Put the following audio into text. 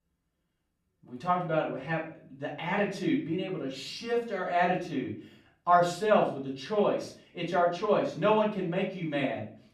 We talked about it, have, the attitude, being able to shift our attitude, ourselves with a choice. It's our choice. No one can make you mad.